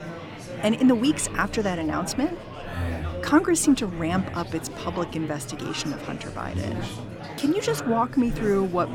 And in the weeks after that announcement, Congress seemed to ramp up its public investigation of Hunter Biden. Can you just walk me through what